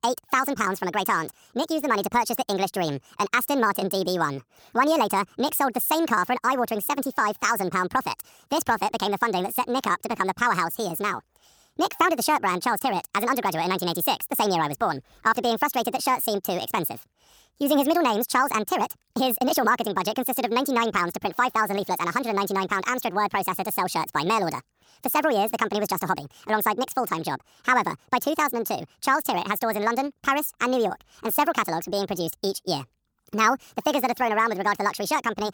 £8,000 from a great aunt, Nick used the money to purchase the English dream, an Aston Martin DB1. One year later, Nick sold the same car for an eye watering £75,000 profit. This profit became the funding that set Nick up to become the powerhouse he is now. Nick founded the shirt brand Charles Tyrwhitt as an undergraduate in 1986, the same year I was born, after being frustrated that shirts seemed too expensive. Using his middle names Charles and Tyrwhitt, his initial marketing budget consisted of 99 pounds to print 5000 leaflets and 199 pound Amstrad word processor to sell shirts by mail order. For several years, the company was just a hobby, alongside Nick's full time job. However, by 2002, Charles Tirrett had stores in London, Paris, and New York, and several catalogues were being produced each year. Now, the figures that are thrown around with regard to the luxury shirt company